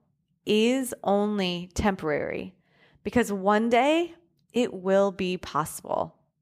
is only temporary. Because one day it will be possible.